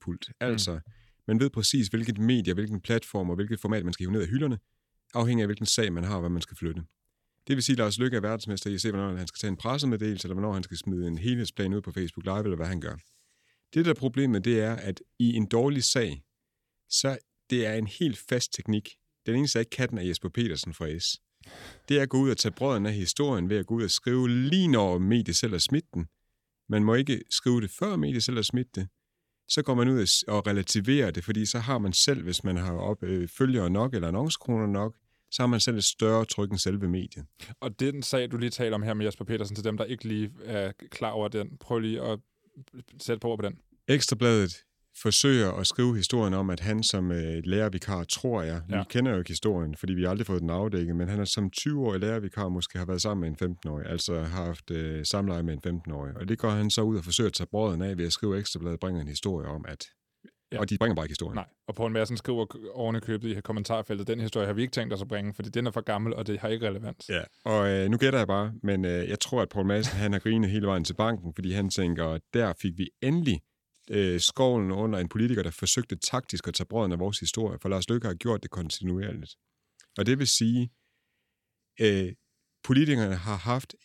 Mm. Altså, man ved præcis, hvilket medie, hvilken platform og hvilket format, man skal hive ned af hylderne, afhængig af hvilken sag man har, og hvad man skal flytte. Det vil sige, at Lars Lykke er verdensmester i at se, hvornår han skal tage en pressemeddelelse, eller hvornår han skal smide en helhedsplan ud på Facebook Live, eller hvad han gør. Det der problem med det er, at i en dårlig sag, så det er en helt fast teknik. Den eneste er ikke katten af Jesper Petersen fra S. Det er at gå ud og tage brødrene af historien ved at gå ud og skrive lige når mediet selv er den. Man må ikke skrive det før mediet selv er smidt det. Så går man ud og relativerer det, fordi så har man selv, hvis man har op, øh, følgere nok eller annoncekroner nok, så har man selv et større tryk end selve mediet. Og det er den sag, du lige taler om her med Jesper Petersen til dem, der ikke lige er klar over den. Prøv lige at sætte på over på den. Ekstrabladet forsøger at skrive historien om, at han som øh, lærervikar, tror jeg, vi ja. kender jo ikke historien, fordi vi har fået den afdækket, men han er som 20-årig lærervikar måske har været sammen med en 15-årig, altså har haft øh, samleje med en 15-årig. Og det går han så ud og forsøger at tage af ved at skrive Ekstrabladet bringer en historie om, at ja. og de bringer bare ikke historien. Nej. Og en massen skriver ovenikøbet i kommentarfeltet, den historie har vi ikke tænkt os at bringe, fordi den er for gammel, og det har ikke relevans. Ja, og øh, nu gætter jeg bare, men øh, jeg tror, at Poul Madsen han har grinet hele vejen til banken, fordi han tænker, at der fik vi endelig øh, skovlen under en politiker, der forsøgte taktisk at tage af vores historie, for Lars Løkke har gjort det kontinuerligt. Og det vil sige, at øh, politikerne har haft,